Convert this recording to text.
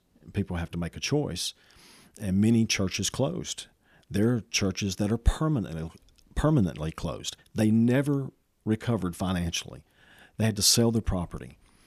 people have to make a choice. and many churches closed. there are churches that are permanently, permanently closed. they never recovered financially. they had to sell their property.